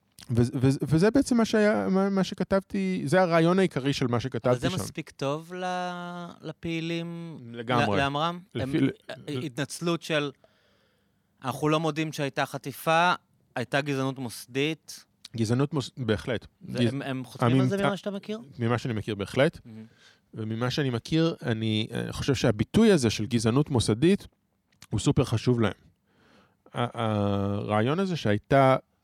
ו- ו- ו- וזה בעצם מה, שהיה, מה שכתבתי, זה הרעיון העיקרי של מה שכתבתי שם. אבל זה מספיק שם. טוב ל- לפעילים, לעמרם? לגמרי. לפי הם, ל- התנצלות של, אנחנו לא מודים שהייתה חטיפה. הייתה גזענות מוסדית? גזענות מוסדית, בהחלט. זה גז... הם חותקים המנת... על זה ממה שאתה מכיר? ממה שאני מכיר, בהחלט. Mm-hmm. וממה שאני מכיר, אני חושב שהביטוי הזה של גזענות מוסדית, הוא סופר חשוב להם. הרעיון הזה שהייתה,